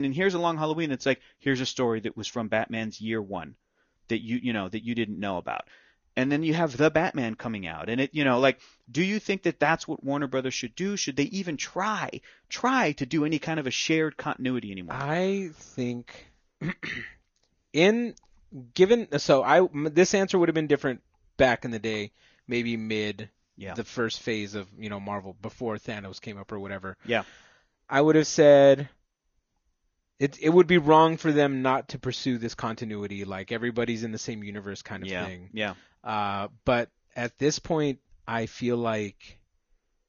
in here's a Long Halloween, it's like here's a story that was from Batman's year 1 that you you know that you didn't know about. And then you have the Batman coming out and it you know like do you think that that's what Warner Brothers should do? Should they even try try to do any kind of a shared continuity anymore? I think in given so I this answer would have been different back in the day, maybe mid yeah. the first phase of, you know, Marvel before Thanos came up or whatever. Yeah. I would have said it it would be wrong for them not to pursue this continuity like everybody's in the same universe kind of yeah. thing. Yeah. Uh but at this point I feel like